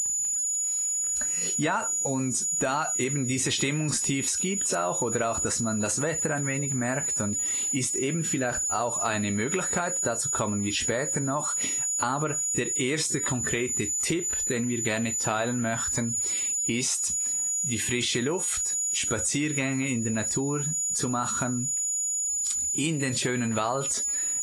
Ja, und da eben diese Stimmungstiefs gibt es auch oder auch, dass man das Wetter ein wenig merkt und ist eben vielleicht auch eine Möglichkeit, dazu kommen wir später noch, aber der erste konkrete Tipp, den wir gerne teilen möchten, ist die frische Luft, Spaziergänge in der Natur zu machen, in den schönen Wald,